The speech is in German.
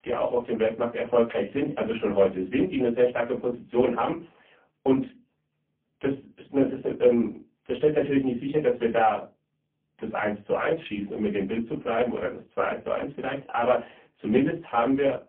die auch auf dem Weltmarkt erfolgreich sind, also schon heute sind, die eine sehr starke Position haben. Und das, das, das, das stellt natürlich nicht sicher, dass wir da das 1 zu 1 schießen, um in dem Bild zu bleiben, oder das 2 zu 1 vielleicht. Aber zumindest haben wir